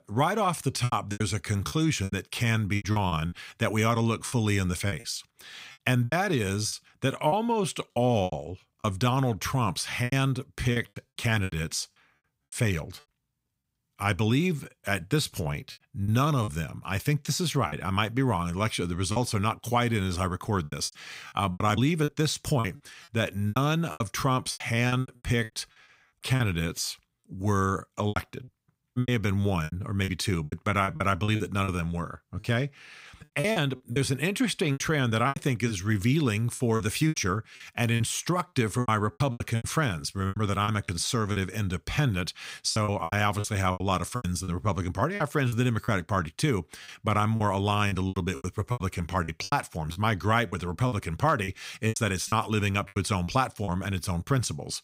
right off the top, there's a conclusion that can be drawn that we ought to look fully in the face. And that is that almost all of Donald Trump's hand picked candidates. Failed. I believe at this point, none of them, I think this is right. I might be wrong. The results are not quite in as I record this, uh, but I believe at this point that none of Trump's hand picked candidates were elected. May have been one or maybe two, but but I but I believe that none of them were. Okay. And there's an interesting trend that I think is revealing for the future and instructive for my Republican friends. Remember that I'm a conservative independent, so I obviously have a lot of friends in the Republican Party. I have friends in the Democratic Party too, but I'm more aligned a little bit with Republican Party platforms. My gripe with the Republican Party is that it's not living up to its own platform and its own principles,